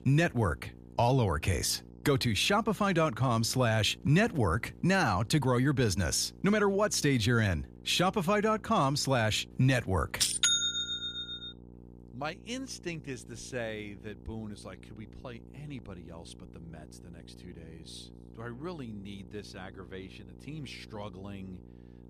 network all lowercase go to shopify.com network now to grow your business no matter what stage you're in shopify.com slash network my instinct is to say that Boone is like, could we play anybody else but the Mets the next two days? Do I really need this aggravation? The team's struggling.